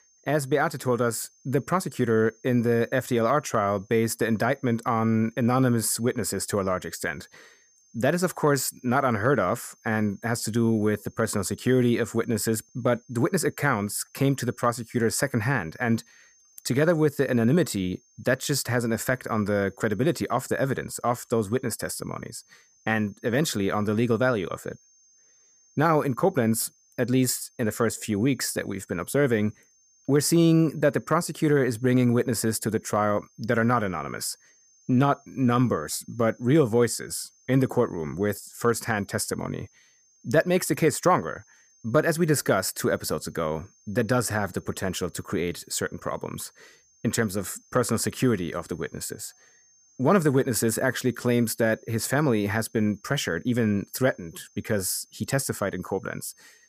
As Beate told us, the prosecutor in the FDLR trial based the indictment on anonymous witnesses to a large extent. That is, of course, not unheard of and has to do with the personal security of witnesses. But the witness accounts came to the prosecutor secondhand. And together with the anonymity, that just has an effect on the credibility of the evidence, of those witness testimonies, and eventually on the legal value of it. Now, in Koblenz, at least in the first few weeks that we've been observing, we're seeing that the prosecutor is bringing witnesses to the trial that are not anonymous. Not numbers, but real voices in the courtroom with firsthand testimony. That makes the case stronger. But as we discussed two episodes ago, that does have the potential to create certain problems in terms of personal security of the witnesses. One of the witnesses actually claims that his family has been pressured, even threatened, because he testified in Koblenz.